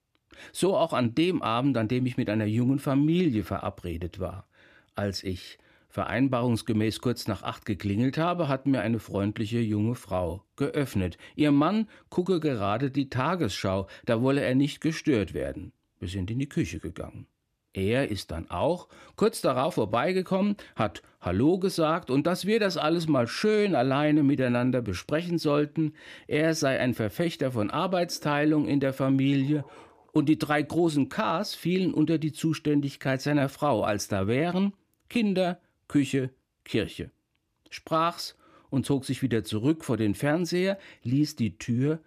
so auch an dem abend an dem ich mit einer jungen familie verabredet war als ich Vereinbarungsgemäß kurz nach acht geklingelt habe, hat mir eine freundliche junge Frau geöffnet. Ihr Mann gucke gerade die Tagesschau, da wolle er nicht gestört werden. Wir sind in die Küche gegangen. Er ist dann auch kurz darauf vorbeigekommen, hat Hallo gesagt und dass wir das alles mal schön alleine miteinander besprechen sollten. Er sei ein Verfechter von Arbeitsteilung in der Familie und die drei großen Ks fielen unter die Zuständigkeit seiner Frau, als da wären Kinder. Küche, Kirche, sprach's und zog sich wieder zurück vor den Fernseher, ließ die Tür